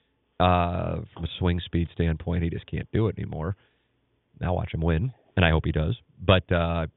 Uh, From a swing speed standpoint, he just can't do it anymore. Now watch him win, and I hope he does. But uh,